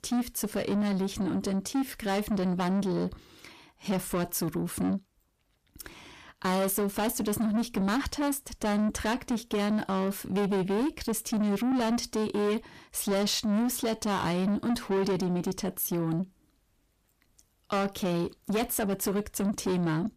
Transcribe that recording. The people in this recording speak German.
tief zu verinnerlichen und einen tiefgreifenden Wandel hervorzurufen. Also, falls du das noch nicht gemacht hast, dann trag dich gern auf slash newsletter ein und hol dir die Meditation. Okay, jetzt aber zurück zum Thema.